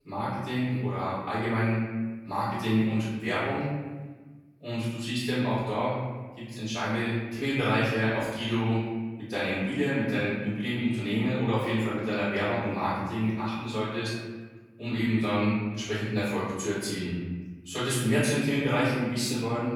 oder allgemein Marketing und Werbung. Und du siehst eben auch da gibt es entscheidende Themenbereiche, auf die du mit deiner Immobilie, mit deinem Immobilienunternehmen oder auf jeden Fall mit deiner Werbung und Marketing achten solltest um eben dann entsprechenden Erfolg zu erzielen. Solltest du mehr zu den Themenbereichen wissen wollen,